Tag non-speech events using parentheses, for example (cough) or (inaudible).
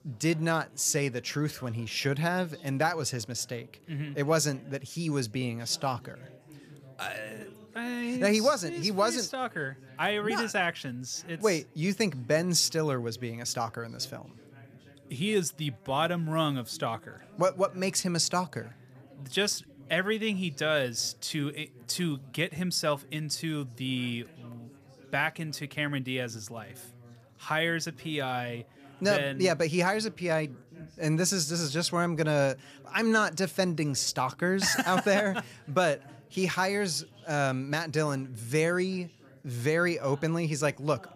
did not say the truth when he should have, and that was his mistake. Mm-hmm. It wasn't that he was being a stalker. Uh, uh, he's, no, he wasn't. He's he wasn't stalker. I read not, his actions. It's, wait, you think Ben Stiller was being a stalker in this film? He is the bottom rung of stalker. What? What makes him a stalker? Just everything he does to to get himself into the back into Cameron Diaz's life. Hires a PI. No, yeah, but he hires a PI, and this is this is just where I'm gonna. I'm not defending stalkers (laughs) out there, but he hires um, Matt Dillon very, very openly. He's like, "Look,